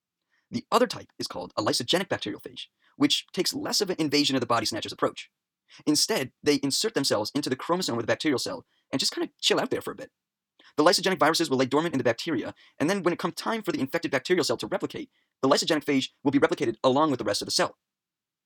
The other type is called a lysogenic bacterial phage which takes less of an invasion of the body snatcher's approach instead they insert themselves into the chromosome of the bacterial cell and just kind of chill out there for a bit the lysogenic viruses will lay dormant in the bacteria and then when it comes time for the infected bacterial cell to replicate the lysogenic phage will be replicated along with the rest of the cell